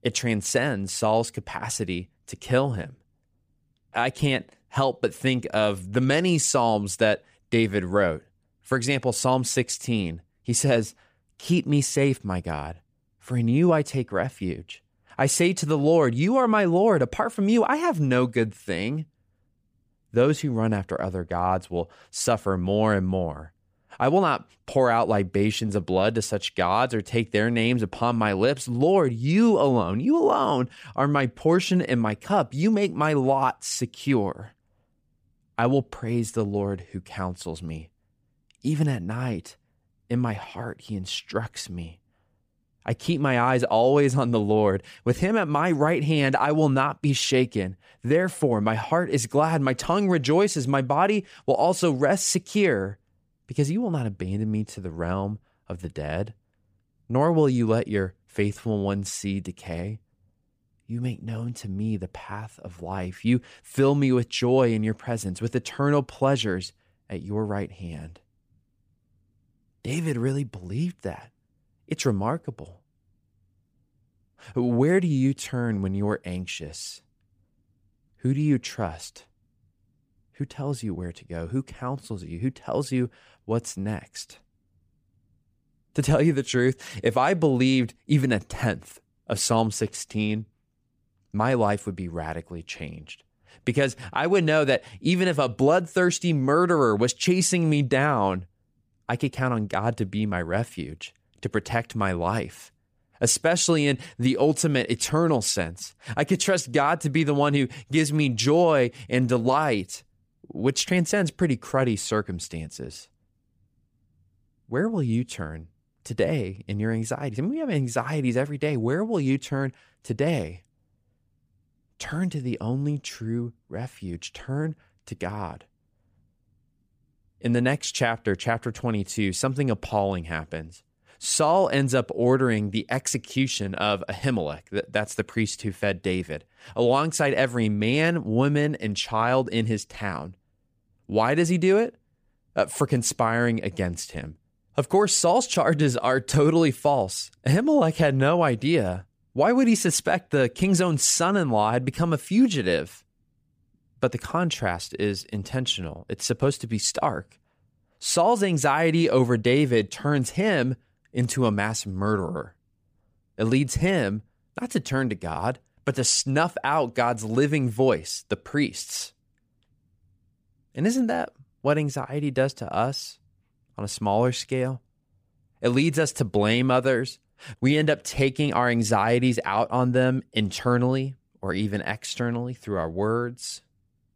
it transcends Saul's capacity to kill him. I can't help but think of the many Psalms that David wrote. For example, Psalm 16, he says, Keep me safe, my God, for in you I take refuge. I say to the Lord, You are my Lord. Apart from you, I have no good thing. Those who run after other gods will suffer more and more. I will not pour out libations of blood to such gods or take their names upon my lips. Lord, you alone, you alone are my portion and my cup. You make my lot secure. I will praise the Lord who counsels me. Even at night, in my heart, he instructs me. I keep my eyes always on the Lord. With him at my right hand, I will not be shaken. Therefore, my heart is glad, my tongue rejoices, my body will also rest secure because you will not abandon me to the realm of the dead nor will you let your faithful ones see decay you make known to me the path of life you fill me with joy in your presence with eternal pleasures at your right hand. david really believed that it's remarkable where do you turn when you're anxious who do you trust. Who tells you where to go? Who counsels you? Who tells you what's next? To tell you the truth, if I believed even a tenth of Psalm 16, my life would be radically changed. Because I would know that even if a bloodthirsty murderer was chasing me down, I could count on God to be my refuge, to protect my life, especially in the ultimate eternal sense. I could trust God to be the one who gives me joy and delight. Which transcends pretty cruddy circumstances. Where will you turn today in your anxieties? I mean, we have anxieties every day. Where will you turn today? Turn to the only true refuge, turn to God. In the next chapter, chapter 22, something appalling happens. Saul ends up ordering the execution of Ahimelech, that's the priest who fed David, alongside every man, woman, and child in his town. Why does he do it? For conspiring against him. Of course, Saul's charges are totally false. Ahimelech had no idea. Why would he suspect the king's own son in law had become a fugitive? But the contrast is intentional, it's supposed to be stark. Saul's anxiety over David turns him into a mass murderer it leads him not to turn to god but to snuff out god's living voice the priests and isn't that what anxiety does to us on a smaller scale it leads us to blame others we end up taking our anxieties out on them internally or even externally through our words